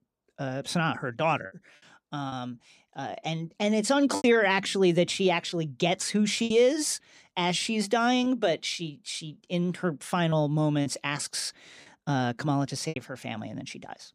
Uh, it's not her daughter. Um, uh, and and it's unclear, actually, that she actually gets who she is as she's dying, but she she, in her final moments, asks uh, Kamala to save her family, and then she dies.